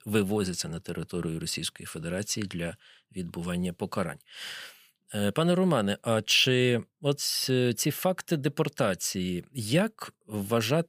вивозяться на територію Російської Федерації для відбування покарань. Пане Романе, а чи от ці факти депортації, як